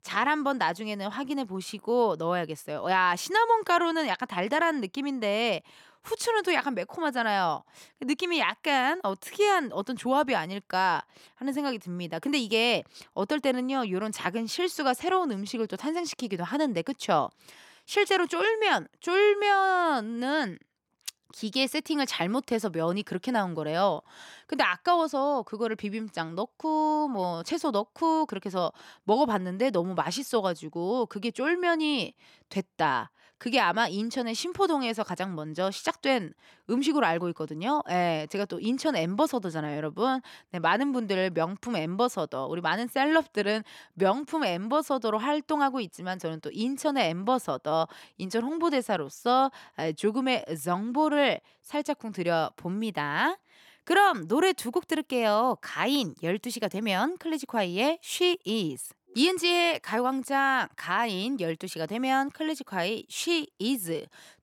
잘 한번 나중에는 확인해 보시고 넣어야겠어요. 야, 시나몬가루는 약간 달달한 느낌인데, 후추는 또 약간 매콤하잖아요. 느낌이 약간 어, 특이한 어떤 조합이 아닐까 하는 생각이 듭니다. 근데 이게 어떨 때는요, 이런 작은 실수가 새로운 음식을 또 탄생시키기도 하는데, 그쵸? 실제로 쫄면, 쫄면은, 기계 세팅을 잘못해서 면이 그렇게 나온 거래요 근데 아까워서 그거를 비빔장 넣고 뭐 채소 넣고 그렇게 해서 먹어봤는데 너무 맛있어가지고 그게 쫄면이 됐다 그게 아마 인천의 신포동에서 가장 먼저 시작된 음식으로 알고 있거든요 예, 제가 또 인천 엠버서더잖아요 여러분 네, 많은 분들 명품 엠버서더 우리 많은 셀럽들은 명품 엠버서더로 활동하고 있지만 저는 또 인천의 엠버서더 인천 홍보대사로서 조금의 정보를 살짝쿵 들여봅니다 그럼 노래 두곡 들을게요 가인 12시가 되면 클래식화이의 She is 이은지의 가요광장 가인 12시가 되면 클래식화이의 She is